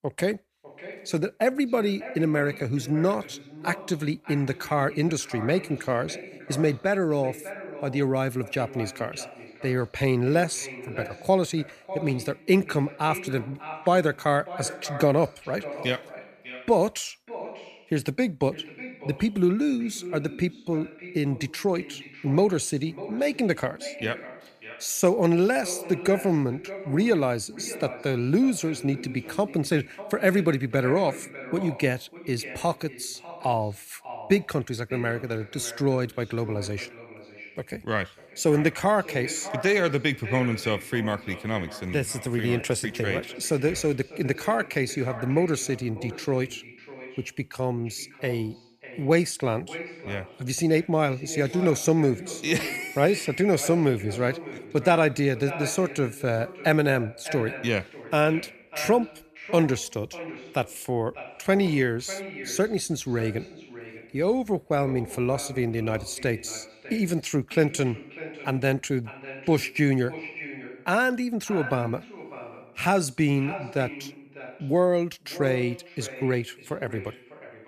Okay. So, that everybody in America who's not actively in the car industry making cars is made better off by the arrival of Japanese cars. They are paying less for better quality. It means their income after they buy their car has gone up, right? Yeah. But here's the big but the people who lose are the people in Detroit, in Motor City, making the cars. Yeah. So, unless the government realizes that the losers need to be compensated for everybody to be better off, what you get is pockets of big countries like America that are destroyed by globalization. Okay. Right. So, in the car case. But they are the big proponents of free market economics. And this is the really market, interesting thing, right? So, the, so the, in the car case, you have the motor city in Detroit, which becomes a wasteland. Yeah, Have you seen Eight Mile? You see, I do know some movies. Yeah. right? I do know some movies, right? But that idea, the, the sort of Eminem uh, story. Yeah. And Trump understood that for 20 years, certainly since Reagan, the overwhelming philosophy in the United States, even through Clinton and then through Bush Jr., and even through Obama, has been that world trade is great for everybody.